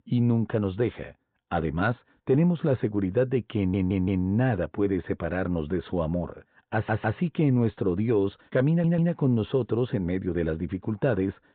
y nunca nos deja. Además, tenemos la seguridad de que nada puede separarnos de su amor. Así que nuestro Dios camina con nosotros en medio de las dificultades,